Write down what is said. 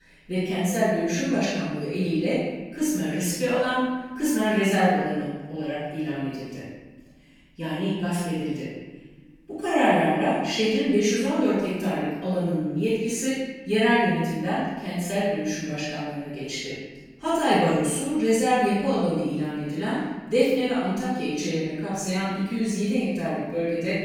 ve Kentsel Dönüşüm Başkanlığı eliyle kısmen riskli alan, kısmen rezerv alanı olarak ilan edildi. Yani gasp edildi. Bu kararlarla şehrin 514 hektarlık alanının yetkisi Yerel yönetimden Kentsel Dönüşüm Başkanlığına geçti. Hatay Barosu, rezerv yapı alanı ilan edilen Defne ve Antakya ilçelerini kapsayan 207 hektarlık bölgede